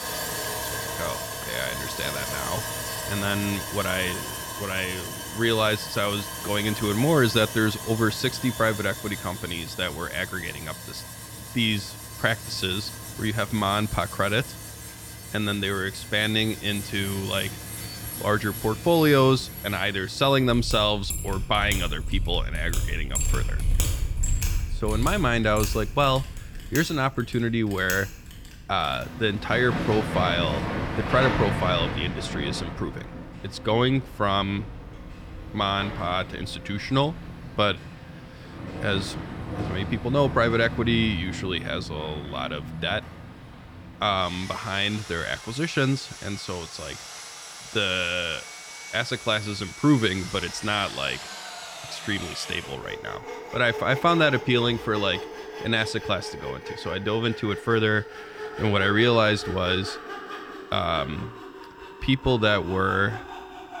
And so I was like, Oh, okay, I understand that now. And then what I what I realized as I was going into it more is that there's over 60 private equity companies that were aggregating up this, these practices where you have mon pa credit and then they were expanding into like larger portfolios and either selling themselves or buying other people and aggregating up further. So in my mind, I was like, well, here's an opportunity where uh, the entire profile the credit profile of the industry is improving it's going from mom pop to institutional but as as many people know private equity usually has a lot of debt um behind their acquisitions and so it's like the asset class is improving but it's not like extremely stable right now but i f- i found that appealing for like an asset class to go into so i dove into it further and what i realized was um people that were